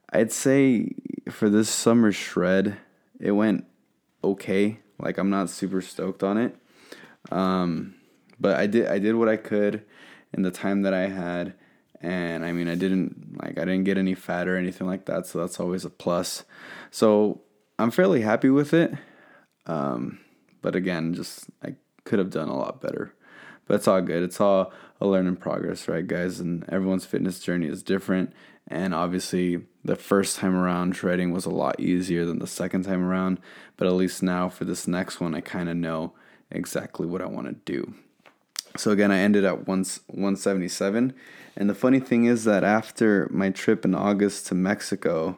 I'd say for this summer shred it went okay like I'm not super stoked on it um but I did I did what I could, in the time that I had, and I mean I didn't like I didn't get any fat or anything like that, so that's always a plus. So I'm fairly happy with it. Um, but again, just I could have done a lot better, but it's all good. It's all a learning progress, right, guys? And everyone's fitness journey is different. And obviously, the first time around treading was a lot easier than the second time around. But at least now for this next one, I kind of know exactly what I want to do. So again I ended up once 177 and the funny thing is that after my trip in August to Mexico